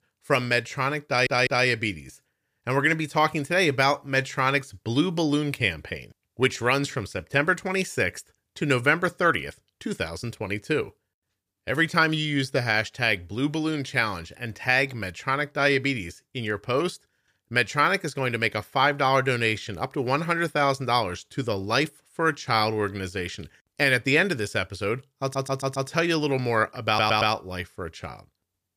from Medtronic Diabetes. And we're going to be talking today about Medtronic's Blue Balloon campaign, which runs from September 26th to November 30th, 2022. Every time you use the hashtag Blue Balloon Challenge and tag Medtronic Diabetes in your post, Medtronic is going to make a $5 donation up to $100,000 to the Life for a Child organization. And at the end of this episode, I'll tell you a little more about Life for a Child.